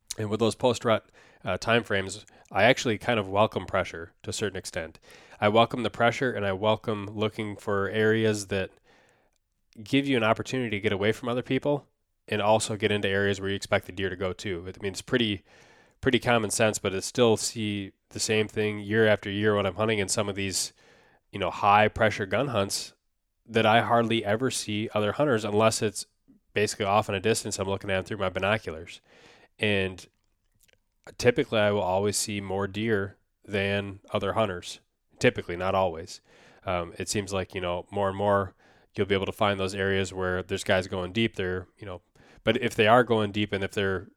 And with those post rut uh, time frames, I actually kind of welcome pressure to a certain extent. I welcome the pressure, and I welcome looking for areas that give you an opportunity to get away from other people, and also get into areas where you expect the deer to go to. I mean, it's pretty, pretty common sense, but I still see the same thing year after year when I'm hunting in some of these, you know, high pressure gun hunts that I hardly ever see other hunters unless it's basically off in a distance. I'm looking at through my binoculars. And typically I will always see more deer than other hunters, typically, not always. Um, it seems like you know more and more you'll be able to find those areas where there's guys going deep there, you know, but if they are going deep and if they're